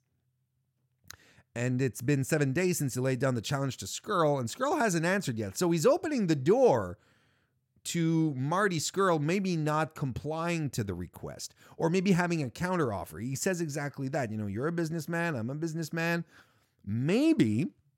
and it's been seven days since he laid down the challenge to Skrull, and Skrull hasn't answered yet. So he's opening the door. To Marty Skrull, maybe not complying to the request, or maybe having a counteroffer. He says exactly that. You know, you're a businessman, I'm a businessman. Maybe